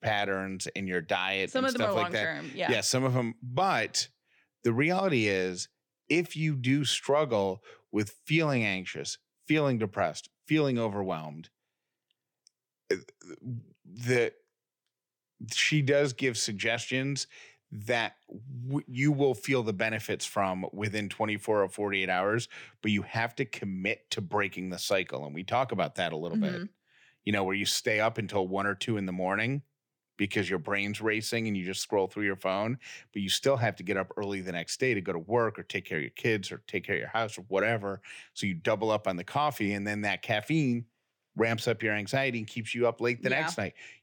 and your diet, some and of them stuff long like that. Term, yeah. yeah, some of them. But the reality is, if you do struggle with feeling anxious, feeling depressed, feeling overwhelmed, the, she does give suggestions that w- you will feel the benefits from within 24 or 48 hours, but you have to commit to breaking the cycle. And we talk about that a little mm-hmm. bit. You know, where you stay up until one or two in the morning because your brain's racing and you just scroll through your phone, but you still have to get up early the next day to go to work or take care of your kids or take care of your house or whatever. So you double up on the coffee and then that caffeine ramps up your anxiety and keeps you up late the yeah. next night.